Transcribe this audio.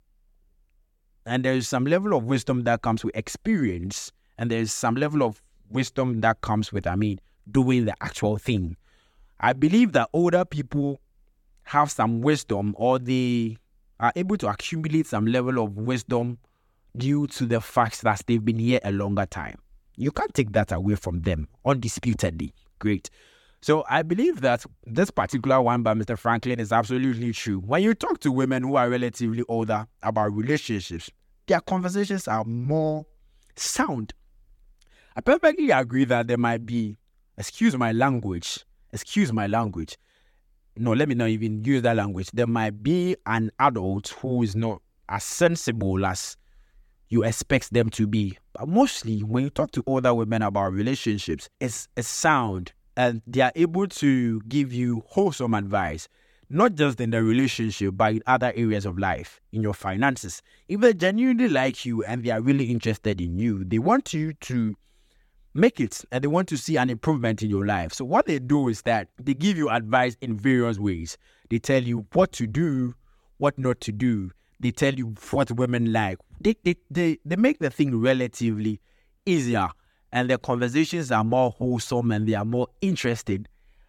and there is some level of wisdom that comes with experience. And there's some level of wisdom that comes with, I mean, doing the actual thing. I believe that older people have some wisdom or they are able to accumulate some level of wisdom due to the fact that they've been here a longer time. You can't take that away from them, undisputedly. Great. So I believe that this particular one by Mr. Franklin is absolutely true. When you talk to women who are relatively older about relationships, their conversations are more sound. I perfectly agree that there might be, excuse my language, excuse my language. No, let me not even use that language. There might be an adult who is not as sensible as you expect them to be. But mostly, when you talk to older women about relationships, it's, it's sound and they are able to give you wholesome advice, not just in the relationship, but in other areas of life, in your finances. If they genuinely like you and they are really interested in you, they want you to. Make it, and they want to see an improvement in your life. So what they do is that they give you advice in various ways. They tell you what to do, what not to do. They tell you what women like. They they they, they make the thing relatively easier, and their conversations are more wholesome and they are more interested.